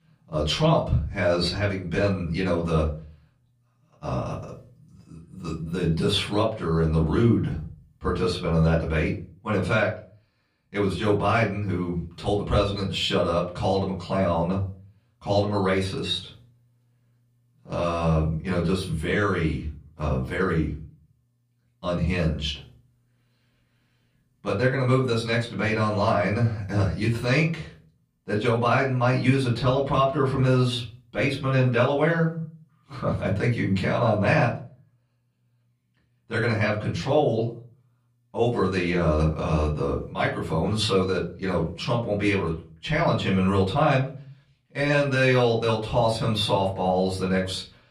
uh, Trump as having been, you know, the, uh, the, the disruptor and the rude participant in that debate. When in fact, it was Joe Biden who told the president to shut up, called him a clown, called him a racist, uh, you know, just very, uh, very unhinged. But they're going to move this next debate online. Uh, you think that Joe Biden might use a teleprompter from his basement in Delaware? I think you can count on that. They're going to have control over the uh, uh, the microphones so that you know Trump won't be able to challenge him in real time, and they'll they'll toss him softballs. The next